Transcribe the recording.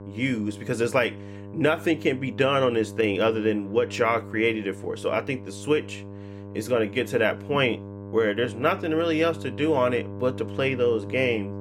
used, because it's like nothing can be done on this thing other than what y'all created it for. So I think the Switch is going to get to that point where there's nothing really else to do on it but to play those games.